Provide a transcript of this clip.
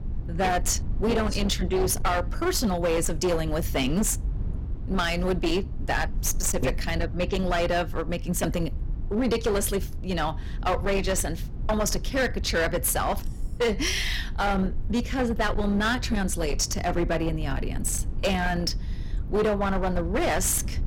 that yeah. we yes. don't introduce our personal ways of dealing with things mine would be that specific yeah. kind of making light of or making something yeah. ridiculously you know outrageous and Almost a caricature of itself, um, because that will not translate to everybody in the audience. And we don't want to run the risk